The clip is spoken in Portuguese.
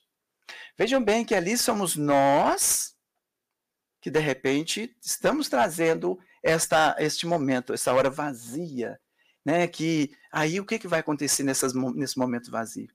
Vejam bem que ali somos nós que de repente estamos trazendo esta este momento, essa hora vazia, né? Que aí o que, que vai acontecer nessas, nesse momento vazio?